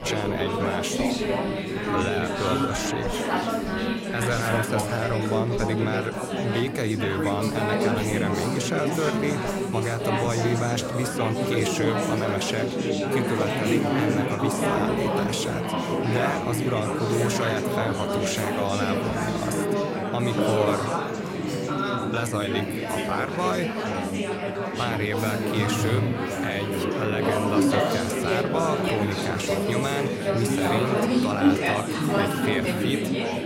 egymást leöldössék. 1303-ban pedig már békeidő van, ennek ellenére mégis eltörli magát a bajvívást, viszont később a nemesek kikövetelik ennek a visszaállítását. De az uralkodó saját fennhatósága alá vonja azt. Amikor lezajlik a párbaj, pár évvel később egy legenda szökken szárba a krónikások nyomán, miszerint találtak egy férfit,